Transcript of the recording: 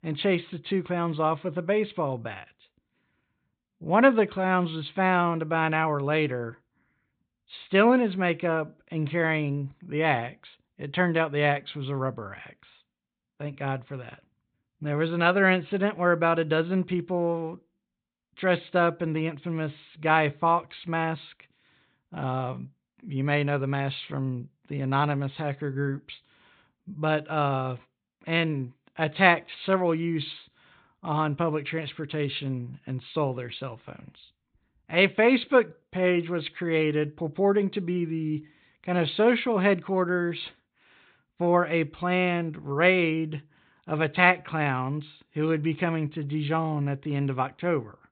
and chased the two clowns off with a baseball bat. One of the clowns was found about an hour later, still in his makeup and carrying the axe. It turned out the axe was a rubber axe. Thank God for that. There was another incident where about a dozen people. Dressed up in the infamous Guy Fawkes mask. Uh, you may know the mask from the anonymous hacker groups, but uh, and attacked several youths on public transportation and stole their cell phones. A Facebook page was created, purporting to be the kind of social headquarters for a planned raid of attack clowns who would be coming to Dijon at the end of October.